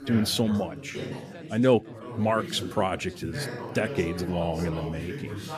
doing so much i know mark's project is decades long in the making